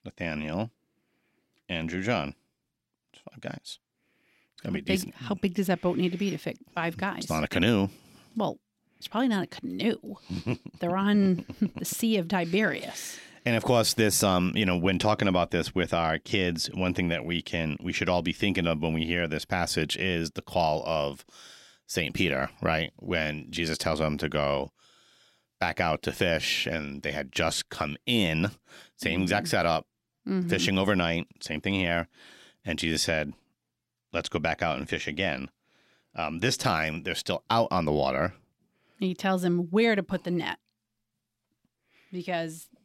Nathaniel. Andrew John five guys it's gonna how, be big, decent. how big does that boat need to be to fit five guys it's not a canoe well it's probably not a canoe they're on the sea of Tiberius and of course this um, you know when talking about this with our kids one thing that we can we should all be thinking of when we hear this passage is the call of saint peter right when jesus tells them to go back out to fish and they had just come in same mm-hmm. exact setup Mm-hmm. Fishing overnight, same thing here, and Jesus said, "Let's go back out and fish again. Um, this time they're still out on the water. He tells them where to put the net because